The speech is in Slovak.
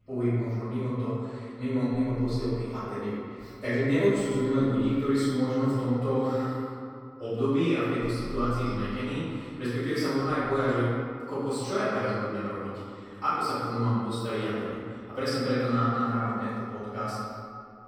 pohyb možno mimo to, mimo, mimo posilky atď. Takže neodsudzujme ľudí, ktorí sú možno v tomto období a v tejto situácii zmetení, respektíve sa možno aj boja, že koko z čo ja teraz budem robiť, ako sa k tomu mám postaviť atď. A presne preto na, nahrávam tento podcast,